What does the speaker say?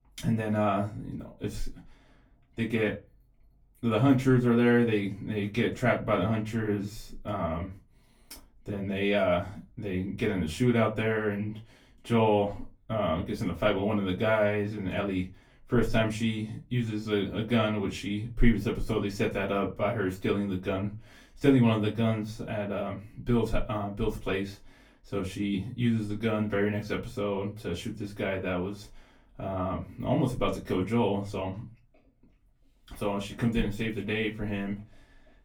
and then uh you know it's they get the hunters are there, they, they get trapped by the hunters, um then they uh they get in a the out there and Joel uh, gets in a fight with one of the guys, and Ellie first time she uses a, a gun, which she previous episode they set that up by her stealing the gun, stealing one of the guns at um, Bill's uh, Bill's place, so she uses the gun the very next episode to shoot this guy that was uh, almost about to kill Joel. So, so she comes in and saves the day for him,